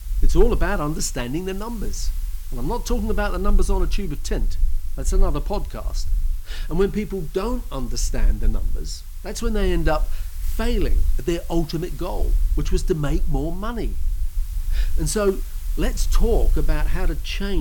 it's all about understanding the numbers. And I'm not talking about the numbers on a tube of tint. That's another podcast. And when people don't understand the numbers, that's when they end up failing at their ultimate goal, which was to make more money. And so let's talk about how to